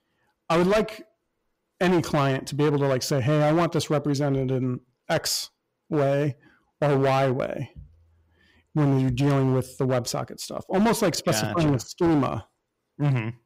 i would like any client to be able to like say hey i want this represented in x way or y way when you're dealing with the websocket stuff almost like specifying yeah, a schema mhm